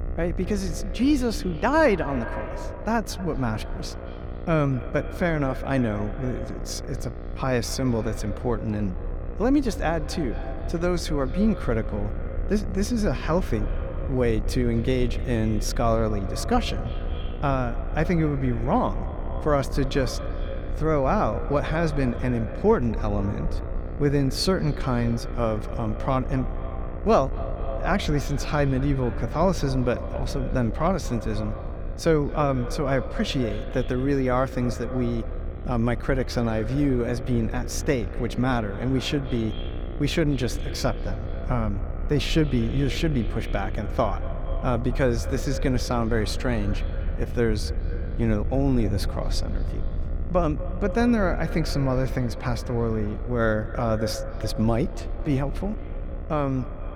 right because it's jesus who died on the cross that's what matters um, but fair enough i know it's it's a pious symbol that's important and let me just add too to those who are being critical this, this is a healthy way to engage in scholarly discussion uh, i think it would be wrong for us to just throw out what has been an important element within certain kinds of um, pro- and, well Actually since high medieval Catholicism but also then Protestantism, so um, so I appreciate that there really are things that we uh, my critics and I view as being at stake which mm-hmm. matter and we should be we shouldn't just accept them um they should be you should be pushed back and thought uh, because this is going to sound very strange if there's you know only this cross interview but um, but then there are I think some other things pastorally where uh, this this might be helpful um.